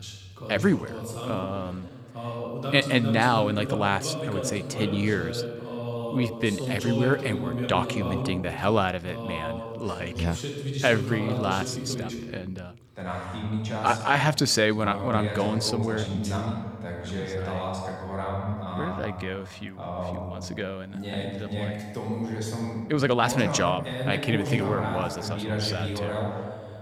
everywhere. Um, and, and now, in like the last, I would say, ten years, we've been everywhere, and we're documenting the hell out of it, man. Like yeah. every last step. And uh, I, I have to say, when I when I'm going somewhere new, where was I? Where did I go a few a few months ago? And I ended up like it was like a last minute job. I can't even think of where it was. That's a little sad too.